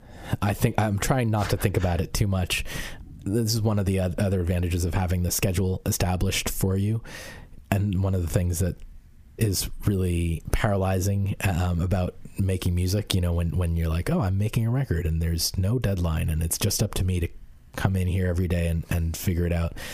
I think I'm trying not to think about it too much. This is one of the other advantages of having the schedule established for you. And one of the things that is really paralyzing um, about making music, you know, when, when you're like, oh, I'm making a record, and there's no deadline, and it's just up to me to come in here every day and and figure it out.